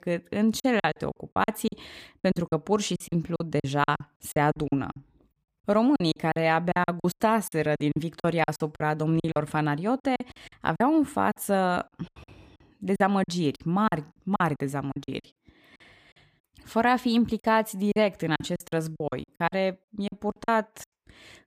în celelalte ocupații, pentru că pur și simplu deja se adună. Românii, care abia gustaseră din victoria asupra domnilor fanariote, aveau în față. Dezamăgiri, mari, mari dezamăgiri. Fără a fi implicați direct în acest război, care e purtat